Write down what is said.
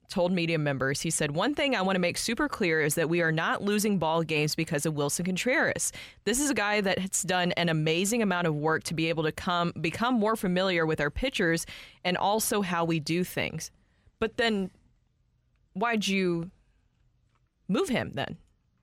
Told media members, he said, One thing I want to make super clear is that we are not losing ball games because of Wilson Contreras. This is a guy that has done an amazing amount of work to be able to come, become more familiar with our pitchers and also how we do things. But then why'd you move him then?